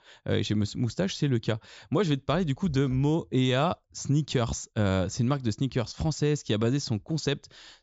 Et euh, chez Moustache, c'est le cas. Moi, je vais te parler du coup de Moea Sneakers. Euh, c'est une marque de sneakers française qui a basé son concept